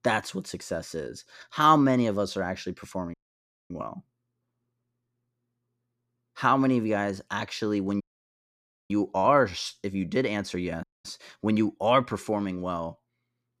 That's what success is. How many of us are actually performing well? How many of you guys actually, when you are, if you did answer yes, when you are performing well,